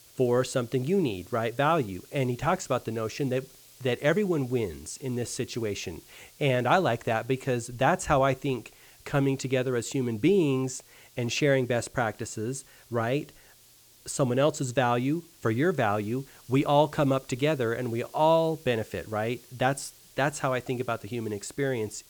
for something you need, right? value. And he talks about the notion that that everyone wins in this situation. And I like that because that's how I think coming together as human beings and sharing best practices, right? Someone else's value for your value, we all come up together and we all benefit, right? That's that's how I think about the human experience